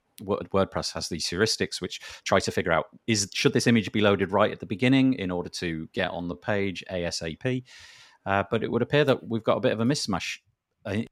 WordPress has these heuristics which try to figure out is should this image be loaded right at the beginning in order to get on the page asap. Uh, but it would appear that we've got a bit of a mismatch